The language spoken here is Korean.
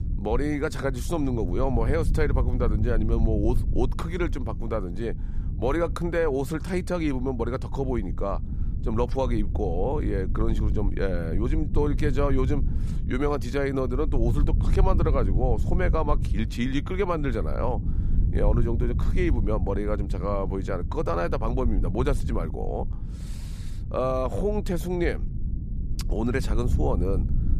머리가 작아질 수 없는 거고요. 뭐 헤어스타일을 바꾼다든지 아니면 뭐 옷, 옷 크기를 좀 바꾼다든지 머리가 큰데 옷을 타이트하게 입으면 머리가 더커 보이니까 좀 러프하게 입고 예 그런 식으로 좀예 요즘 또 이렇게 저 요즘 유명한 디자이너들은 또 옷을 또 크게 만들어 가지고 소매가 막 길지 질 끌게 만들잖아요. 예 어느 정도 이제 크게 입으면 머리가 좀 작아 보이지 않을 그것 하나에다 방법입니다 모자 쓰지 말고 어, 아, 홍태숙님 오늘의 작은 소원은